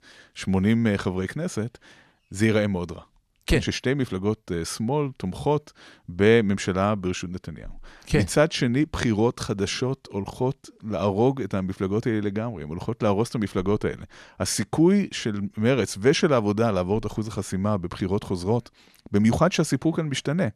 80 חברי כנסת, זה ייראה מאוד רע. כן. ששתי מפלגות שמאל תומכות בממשלה בראשות נתניהו. כן. מצד שני, בחירות חדשות הולכות להרוג את המפלגות האלה לגמרי, הן הולכות להרוס את המפלגות האלה. הסיכוי של מרץ ושל העבודה לעבור את אחוז החסימה בבחירות חוזרות, במיוחד שהסיפור כאן משתנה,